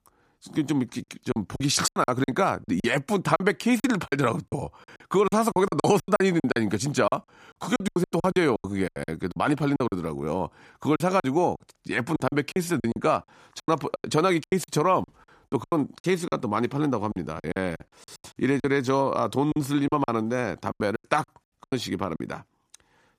좀, 좀, 좀 보기 싫잖아. 그러니까 예쁜 담배 케이스를 팔더라고 또. 그걸 사서 거기다 넣어서 다니는다니까, 진짜. 그게 또 요새 또 화제예요, 그게. 그래도 많이 팔린다 고 그러더라고요. 그걸 사가지고 예쁜 담배 케이스에 넣으니까 전화, 전화기 케이스처럼 또 그런 케이스가 또 많이 팔린다고 합니다. 예. 이래저래 저돈쓸일만 아, 많은데 담배를 딱 끊으시기 바랍니다.